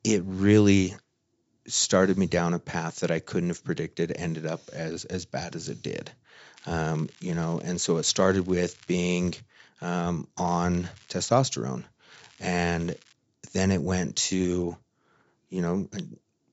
it really started me down a path that I couldn't have predicted ended up as as bad as it did um you know and so it started with being um, on testosterone and then it went to you know